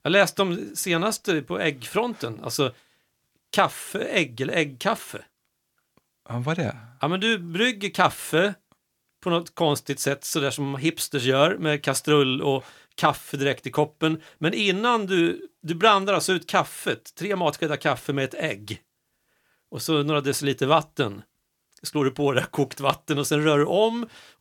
Jag läste om det senaste på äggfronten, alltså kaffe, ägg eller äggkaffe. Ja, vad var det? Ja, men du brygger kaffe på något konstigt sätt, sådär som hipsters gör med kastrull och kaffe direkt i koppen. Men innan du... Du blandar alltså ut kaffet, tre matskedar kaffe med ett ägg och så några deciliter vatten. Slår du på det där kokt vatten och sen rör du om